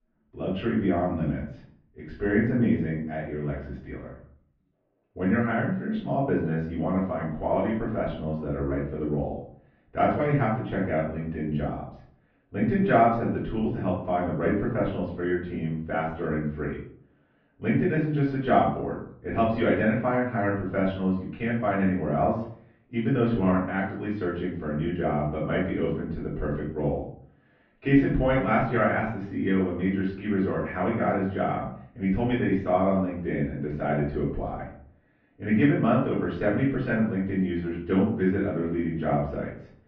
luxury beyond limits. Experience amazing at your Lexus dealer. When you're hiring for your small business, you want to find quality professionals that are right for the role. That's why you have to check out LinkedIn jobs. LinkedIn jobs has the tools to help find the right professionals for your team faster and free. LinkedIn isn't just a job board. It helps you identify and hire professionals you can't find anywhere else, even those who aren't actively searching for a new job, but might be open to the perfect role. Case in point, last year I asked the CEO of a major ski resort how he got his job, and he told me that he saw it on LinkedIn and decided to apply. In a given month, over 70% of LinkedIn users don't visit other leading job sites.